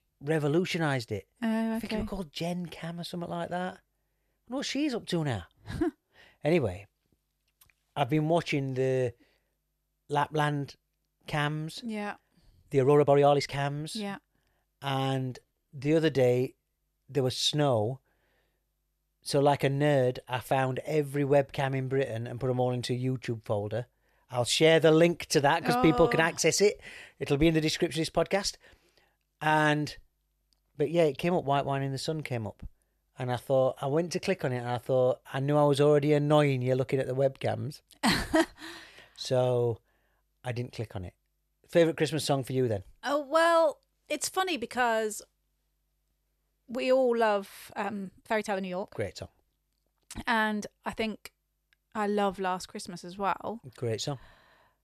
revolutionized it oh, okay. I think it was called Jen cam or something like that I don't know what she's up to now Anyway I've been watching the Lapland cams yeah the Aurora borealis cams yeah and the other day there was snow so like a nerd I found every webcam in Britain and put them all into a YouTube folder I'll share the link to that because oh. people can access it it'll be in the description of this podcast and but yeah it came up white wine in the sun came up and I thought, I went to click on it and I thought, I knew I was already annoying you looking at the webcams. so I didn't click on it. Favorite Christmas song for you then? Oh, well, it's funny because we all love um, Fairy Tale of New York. Great song. And I think I love Last Christmas as well. Great song.